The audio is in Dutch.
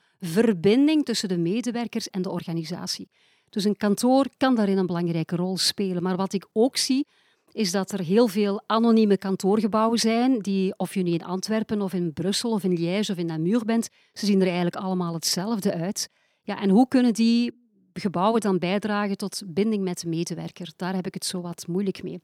verbinding tussen de medewerkers en de organisatie. Dus een kantoor kan daarin een belangrijke rol spelen. Maar wat ik ook zie is dat er heel veel anonieme kantoorgebouwen zijn, die, of je nu in Antwerpen of in Brussel of in Liège of in Namur bent, ze zien er eigenlijk allemaal hetzelfde uit. Ja, en hoe kunnen die gebouwen dan bijdragen tot binding met de medewerker? Daar heb ik het zo wat moeilijk mee.